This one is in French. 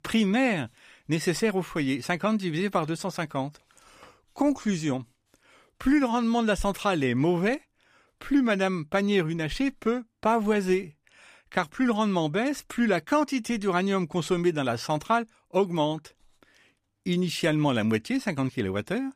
primaire nécessaire au foyer, 50 divisé par 250. Conclusion. Plus le rendement de la centrale est mauvais, plus Madame Panier-Runaché peut pavoiser. Car plus le rendement baisse, plus la quantité d'uranium consommée dans la centrale augmente. Initialement la moitié, 50 kWh,